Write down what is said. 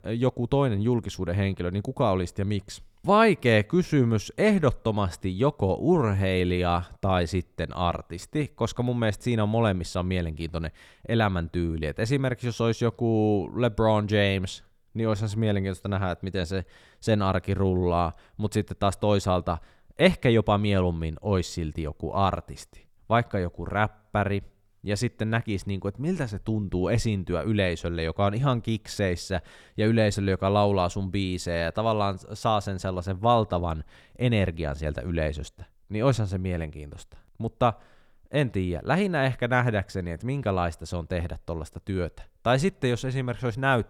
joku toinen julkisuuden henkilö, niin kuka olisit ja miksi? Vaikea kysymys, ehdottomasti joko urheilija tai sitten artisti, koska mun mielestä siinä on molemmissa on mielenkiintoinen elämäntyyli. Et esimerkiksi jos olisi joku LeBron James, niin olisi se mielenkiintoista nähdä, että miten se sen arki rullaa, mutta sitten taas toisaalta ehkä jopa mieluummin olisi silti joku artisti, vaikka joku räppäri, ja sitten näkisi, että miltä se tuntuu esiintyä yleisölle, joka on ihan kikseissä, ja yleisölle, joka laulaa sun biisejä ja tavallaan saa sen sellaisen valtavan energian sieltä yleisöstä. Niin oishan se mielenkiintoista. Mutta en tiedä, lähinnä ehkä nähdäkseni, että minkälaista se on tehdä tuollaista työtä. Tai sitten jos esimerkiksi olisi